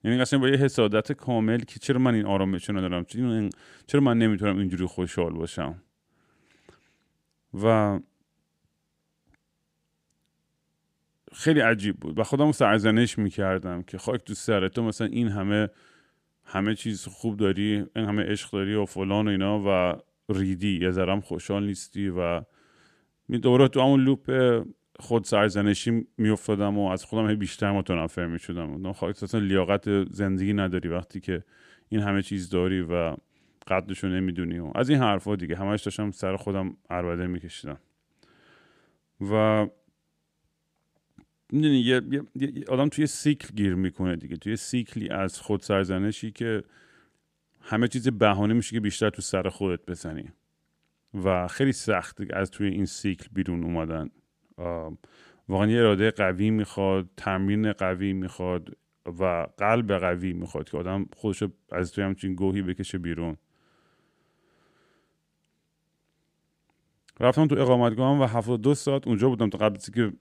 یعنی اصلا با یه حسادت کامل که چرا من این آرامش رو ندارم چرا, من نمیتونم اینجوری خوشحال باشم و خیلی عجیب بود و خودم سرزنش میکردم که خاک تو سر تو مثلا این همه همه چیز خوب داری این همه عشق داری و فلان و اینا و ریدی یه زرم خوشحال نیستی و می دوره تو همون لوپ خود سرزنشی می و از خودم هی بیشتر متنفر می شدم خواهید اصلا لیاقت زندگی نداری وقتی که این همه چیز داری و قدرشو نمیدونی نمیدونی و از این حرفا دیگه همش داشتم سر خودم عربده میکشیدم و میدونی یه،, یه, یه, آدم توی سیکل گیر میکنه دیگه توی سیکلی از خود سرزنشی که همه چیز بهانه میشه که بیشتر تو سر خودت بزنی و خیلی سخت از توی این سیکل بیرون اومدن آه. واقعا یه اراده قوی میخواد تمرین قوی میخواد و قلب قوی میخواد که آدم خودش از توی همچین گوهی بکشه بیرون رفتم تو اقامتگاهم و 72 ساعت اونجا بودم تا قبل که